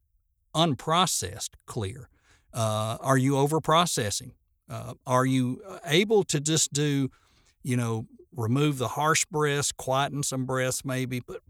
unprocessed clear? Uh, are you over processing? Uh, are you able to just do, you know, remove the harsh breaths, quieten some breaths maybe. But